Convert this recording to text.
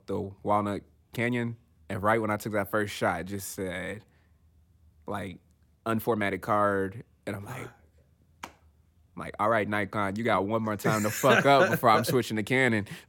the Walnut Canyon, and right when I took that first shot, it just said, like, unformatted card. And I'm uh. like, like, all right, Nikon, you got one more time to fuck up before I'm switching to Canon.